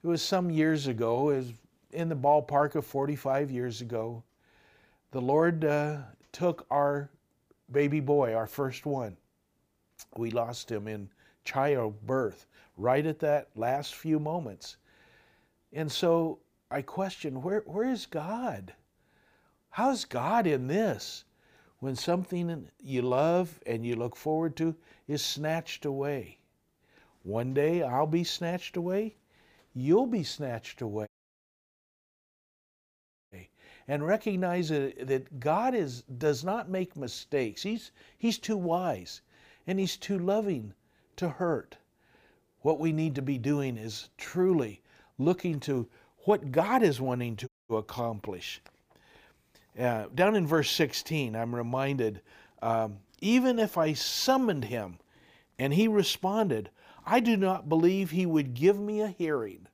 It was some years ago, in the ballpark of 45 years ago, the Lord uh, took our baby boy, our first one. We lost him in childbirth, right at that last few moments. And so I questioned where, where is God? How's God in this? When something you love and you look forward to is snatched away. One day I'll be snatched away, you'll be snatched away. And recognize that God is does not make mistakes. He's, he's too wise and he's too loving to hurt. What we need to be doing is truly looking to what God is wanting to accomplish. Uh, down in verse sixteen, I'm reminded. Um, even if I summoned him and he responded, I do not believe he would give me a hearing.